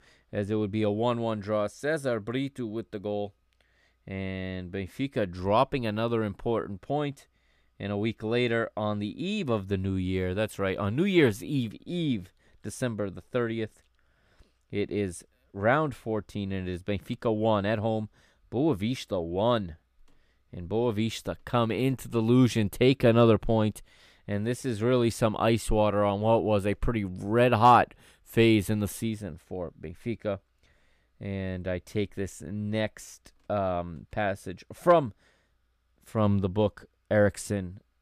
as it would be a 1-1 draw. Cesar Brito with the goal. And Benfica dropping another important point, and a week later on the eve of the New Year—that's right, on New Year's Eve, Eve, December the thirtieth—it is round fourteen, and it is Benfica one at home, Boavista one, and Boavista come into the illusion, take another point, and this is really some ice water on what was a pretty red hot phase in the season for Benfica, and I take this next. Um, passage from from the book Erickson,